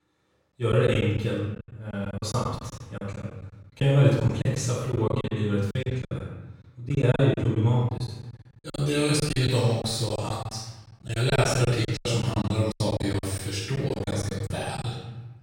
göra det enkelt eh, och snabbt egentligen. Det kan ju vara ett komplexa frågor blir väldigt förenklade. och Det är ju problematiskt. Ja, det har jag skrivit om också att när jag läser artiklar som handlar om saker jag förstår ganska väl,